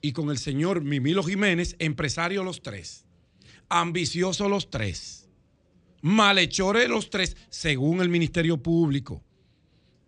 y con el señor Mimilo Jiménez, empresario los tres, ambiciosos los tres, malhechores los tres, según el Ministerio Público,